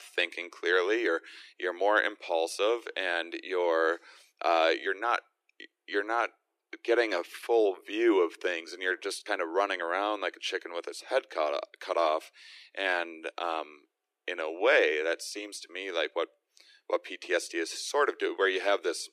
thinking clearly or you're, you're more impulsive and you're, uh, you're not, you're not getting a full view of things and you're just kind of running around like a chicken with its head cut, cut off. And, um, in a way that seems to me like what, what PTSD is sort of do where you have this,